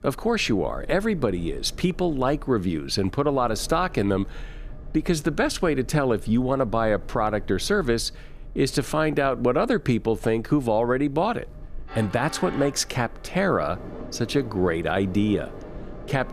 Of course you are. Everybody is. People like reviews and put a lot of stock in them because the best way to tell if you want to buy a product or service is to find out what other people think who've already bought it. And that's what makes Captera such a great idea.